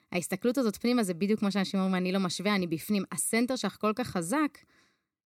ההסתכלות הזאת פנימה, זה בדיוק כמו שאנשים אומרים, אני לא משווה, אני בפנים. הסנטר שלך כל כך חזק,